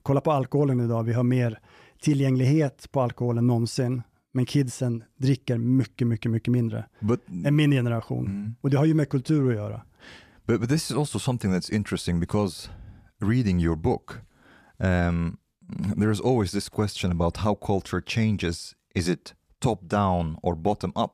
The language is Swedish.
Kolla på alkoholen idag, vi har mer tillgänglighet på alkoholen någonsin, men kidsen dricker mycket, mycket, mycket mindre but, än min generation. Mm. Och det har ju med kultur att göra. Men det här är också något som är intressant, för när man läser din bok, så finns det alltid den här frågan om hur kulturen förändras. Är det topp eller botten